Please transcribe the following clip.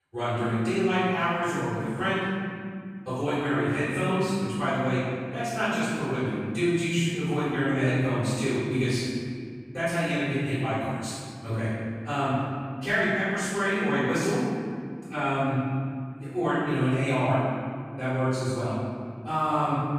run during daylight hours or with a friend, avoid wearing headphones, which, by the way, that's not just for women. Dudes, you should avoid wearing the headphones too, because that's how you end up getting hit by cars. Okay. Um, carry pepper spray or a whistle. Um, or, you know, an AR. That works as well. Um,